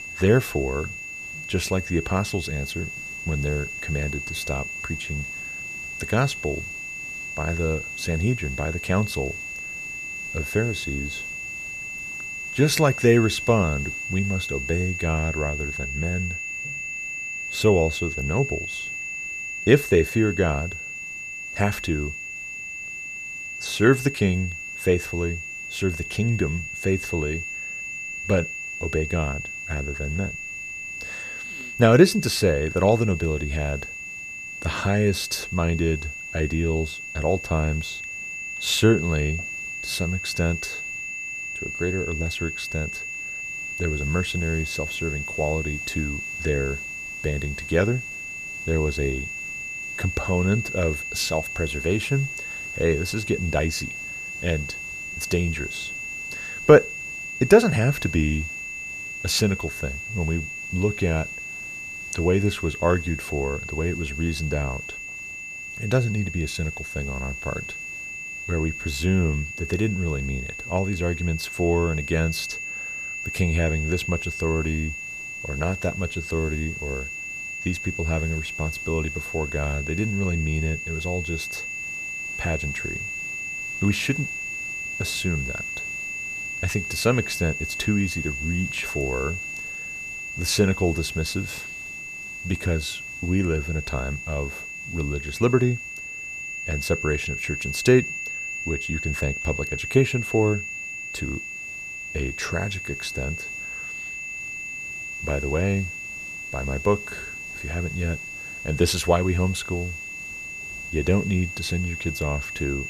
Therefore, just like the apostles answer when they're commanded to stop preaching the gospel by the Sanhedrin, by the council of Pharisees, just like they respond, we must obey God rather than men, so also the nobles, if they fear God, have to serve the king. Faithfully, serve the kingdom faithfully, but obey God rather than men. Now, it isn't to say that all the nobility had the highest minded ideals at all times. Certainly, to some extent, to a greater or lesser extent, there was a mercenary, self serving quality to their banding together. There was a component of self preservation. Hey, this is getting dicey. And it's dangerous. But it doesn't have to be a cynical thing. When we look at the way this was argued for, the way it was reasoned out, it doesn't need to be a cynical thing on our part where we presume that they didn't really mean it. All these arguments for and against the king having this much authority or not that much authority or these people having a responsibility before God, they didn't really mean it. It was all just pageantry. We shouldn't assume that. I think to some extent it's too easy to reach for the cynical dismissive because we live in a time of religious liberty and separation of church and state, which you can thank public education for to a tragic extent. By the way, buy my book if you haven't yet. And this is why we homeschool you don't need to send your kids off to